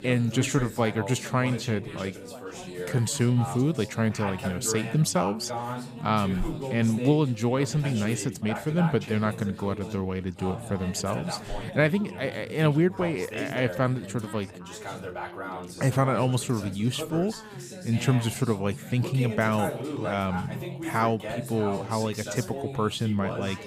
uh, and just sort of like are just trying to like consume food, like trying to like you know save themselves, um, and will enjoy something nice that's made for them, but they're not going to go out of their way to do it for themselves. And I think I, I, in a weird way, I, I found it sort of like I found it almost sort of useful in terms of sort of like thinking about um how people how like a typical person might like